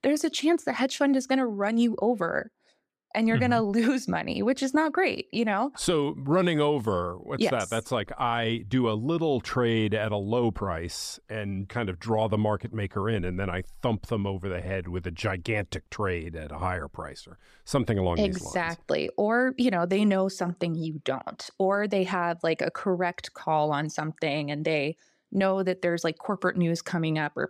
there's a chance the hedge fund is going to run you over. And you're mm-hmm. gonna lose money, which is not great, you know. So running over, what's yes. that? That's like I do a little trade at a low price and kind of draw the market maker in, and then I thump them over the head with a gigantic trade at a higher price or something along exactly. these lines. Exactly. Or you know, they know something you don't, or they have like a correct call on something, and they know that there's like corporate news coming up, or I